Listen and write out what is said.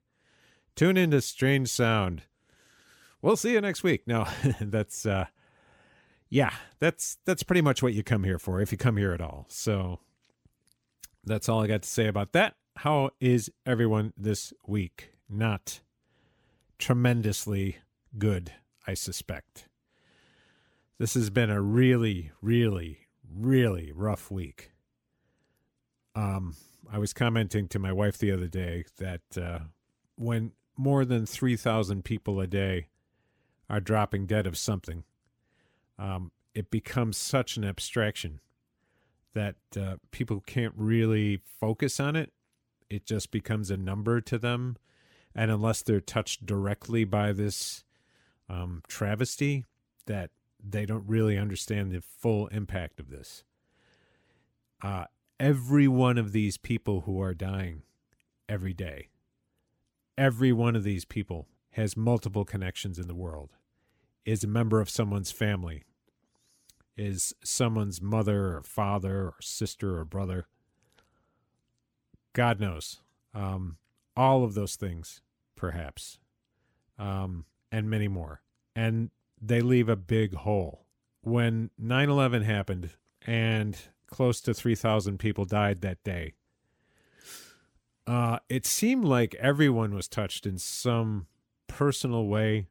Tune into Strange Sound. We'll see you next week. Now, that's uh, yeah, that's that's pretty much what you come here for if you come here at all. So, that's all I got to say about that. How is everyone this week? Not tremendously good, I suspect. This has been a really, really, really rough week. Um, I was commenting to my wife the other day that uh, when more than 3,000 people a day are dropping dead of something. Um, it becomes such an abstraction that uh, people can't really focus on it. It just becomes a number to them. And unless they're touched directly by this um, travesty, that they don't really understand the full impact of this. Uh, every one of these people who are dying every day, Every one of these people has multiple connections in the world, is a member of someone's family, is someone's mother or father or sister or brother. God knows. Um, all of those things, perhaps, um, and many more. And they leave a big hole. When 9 11 happened and close to 3,000 people died that day, uh, it seemed like everyone was touched in some personal way.